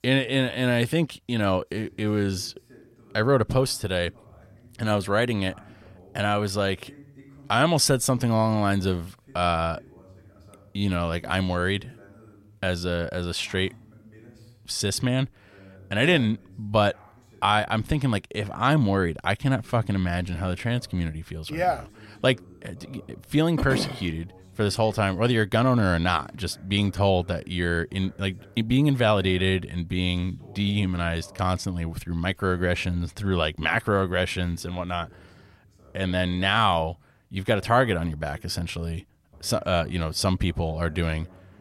and and, and i think you know it, it was i wrote a post today and i was writing it and i was like i almost said something along the lines of uh you know like i'm worried as a as a straight cis man and i didn't but i i'm thinking like if i'm worried i cannot fucking imagine how the trans community feels right yeah now. like feeling persecuted for this whole time whether you're a gun owner or not just being told that you're in like being invalidated and being dehumanized constantly through microaggressions through like macroaggressions and whatnot and then now you've got a target on your back essentially so, uh, you know some people are doing